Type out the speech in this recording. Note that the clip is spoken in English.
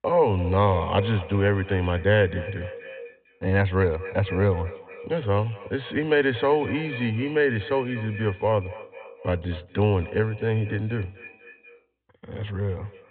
Oh no. I just do everything my dad didn't do. And that's real. That's a real one. That's all. It's he made it so easy. He made it so easy to be a father by just doing everything he didn't do. That's real.